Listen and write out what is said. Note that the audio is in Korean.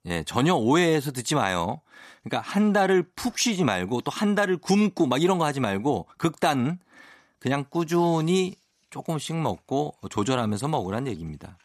예, 전혀 오해해서 듣지 마요. 그러니까 한 달을 푹 쉬지 말고 또한 달을 굶고 막 이런 거 하지 말고 극단 그냥 꾸준히 조금씩 먹고 조절하면서 먹으란 얘기입니다.